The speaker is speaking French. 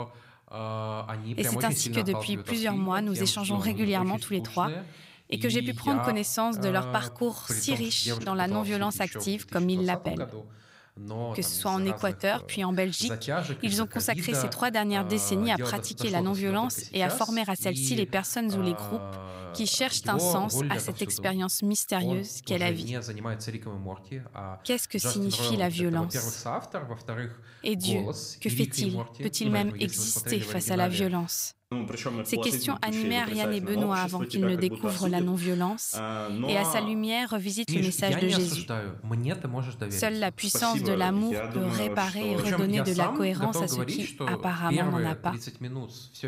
Et c'est ainsi que depuis plusieurs mois nous échangeons régulièrement tous les trois, et que j'ai pu prendre connaissance de leur parcours si riche dans la non-violence active, comme ils l'appellent. Que ce soit en Équateur, puis en Belgique, ils ont consacré ces trois dernières décennies à pratiquer la non-violence et à former à celle-ci les personnes ou les groupes qui cherchent un sens à cette expérience mystérieuse qu'est la vie. Qu'est-ce que signifie la violence Et Dieu, que fait-il Peut-il même exister face à la violence Ces questions animaient Ariane et Benoît avant qu'ils ne découvrent la non-violence, et à sa lumière revisitent le message de Jésus. Seule la puissance de l'amour peut réparer et redonner de la cohérence à ce qui, apparemment, n'en a pas.